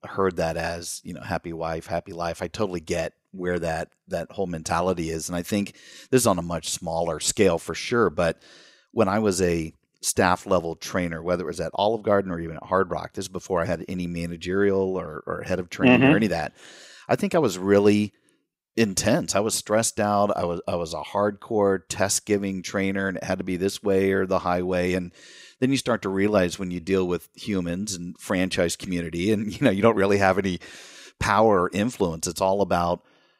heard that as, you know, happy wife, happy life. I totally get where that, that whole mentality is. And I think this is on a much smaller scale for sure. But when I was a staff level trainer, whether it was at Olive Garden or even at Hard Rock, this before I had any managerial or, or head of training mm-hmm. or any of that. I think I was really. Intense. I was stressed out. I was I was a hardcore test giving trainer and it had to be this way or the highway. And then you start to realize when you deal with humans and franchise community, and you know, you don't really have any power or influence. It's all about